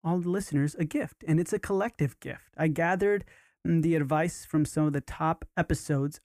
all the listeners a gift and it's a collective gift i gathered the advice from some of the top episodes